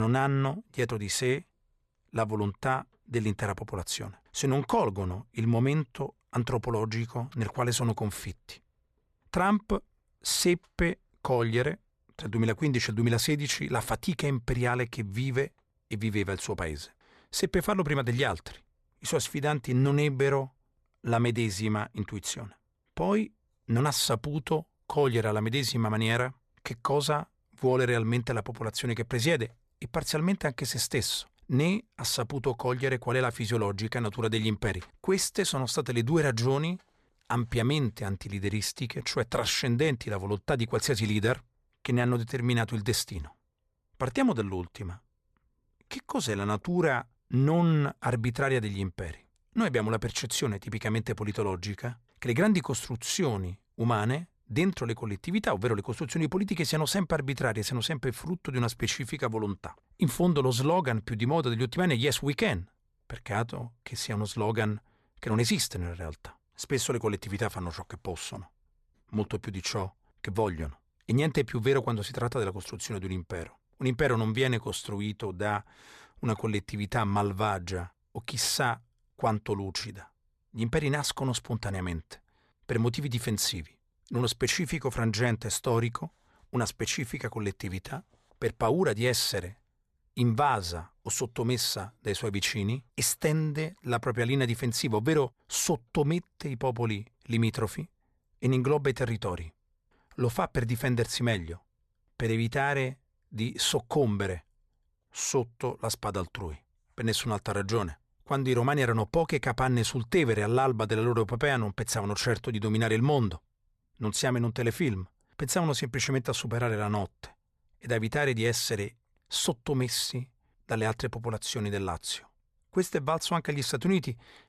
hanno dietro di sé la volontà dell'intera popolazione, se non colgono il momento antropologico nel quale sono confitti. Trump seppe cogliere, tra il 2015 e il 2016, la fatica imperiale che vive e viveva il suo paese. Seppe farlo prima degli altri. I suoi sfidanti non ebbero la medesima intuizione. Poi non ha saputo cogliere alla medesima maniera che cosa vuole realmente la popolazione che presiede e parzialmente anche se stesso né ha saputo cogliere qual è la fisiologica natura degli imperi. Queste sono state le due ragioni ampiamente antilideristiche, cioè trascendenti la volontà di qualsiasi leader, che ne hanno determinato il destino. Partiamo dall'ultima. Che cos'è la natura non arbitraria degli imperi? Noi abbiamo la percezione tipicamente politologica che le grandi costruzioni umane dentro le collettività, ovvero le costruzioni politiche, siano sempre arbitrarie, siano sempre frutto di una specifica volontà. In fondo lo slogan più di moda degli ultimi è Yes we can. Peccato che sia uno slogan che non esiste nella realtà. Spesso le collettività fanno ciò che possono, molto più di ciò che vogliono. E niente è più vero quando si tratta della costruzione di un impero. Un impero non viene costruito da una collettività malvagia o chissà quanto lucida. Gli imperi nascono spontaneamente, per motivi difensivi. In uno specifico frangente storico, una specifica collettività, per paura di essere invasa o sottomessa dai suoi vicini, estende la propria linea difensiva, ovvero sottomette i popoli limitrofi e ne ingloba i territori. Lo fa per difendersi meglio, per evitare di soccombere sotto la spada altrui, per nessun'altra ragione. Quando i romani erano poche capanne sul Tevere all'alba della loro europea non pensavano certo di dominare il mondo. Non siamo in un telefilm. Pensavano semplicemente a superare la notte ed a evitare di essere sottomessi dalle altre popolazioni del Lazio. Questo è valso anche agli Stati Uniti